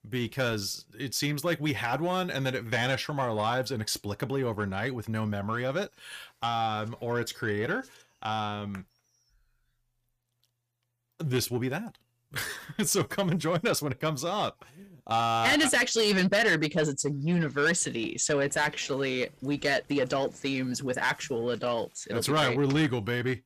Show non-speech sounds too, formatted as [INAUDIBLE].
because it seems like we had one and then it vanished from our lives inexplicably overnight with no memory of it um or its creator um this will be that. [LAUGHS] so come and join us when it comes up. Uh, and it's actually even better because it's a university. So it's actually, we get the adult themes with actual adults. It'll that's right. Great. We're legal, baby.